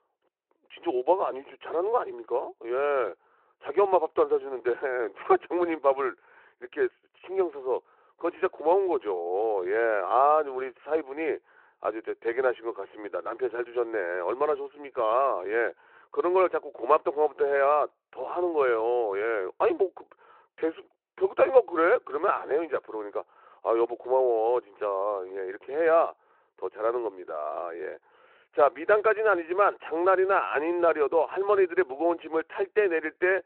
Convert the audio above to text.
진짜 오버가 아니죠. 잘하는 거 아닙니까? 예. 자기 엄마 밥도 안 사주는데 누가 장모님 밥을 이렇게 신경 써서. 그거 진짜 고마운 거죠. 예. 아 우리 사이분이 아주 대견하신 것 같습니다. 남편 잘 주셨네. 얼마나 좋습니까? 예, 그런 걸 자꾸 고맙다 고맙다 해야 더 하는 거예요. 예, 아니 뭐그 대수 별거 다닌 거 그래? 그러면 안 해요 이제 앞으로 그러니까 아 여보 고마워 진짜 예 이렇게 해야 더 잘하는 겁니다. 예, 자 미담까지는 아니지만 장날이나 아닌 날이어도 할머니들의 무거운 짐을 탈때 내릴 때